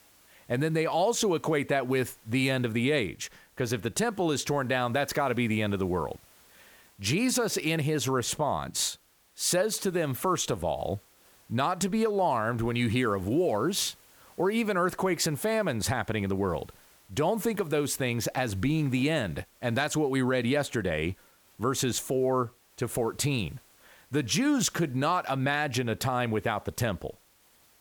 And then they also equate that with the end of the age, because if the temple is torn down, that's got to be the end of the world. Jesus, in his response, says to them, first of all, not to be alarmed when you hear of wars or even earthquakes and famines happening in the world. Don't think of those things as being the end. And that's what we read yesterday, verses 4 to 14. The Jews could not imagine a time without the temple,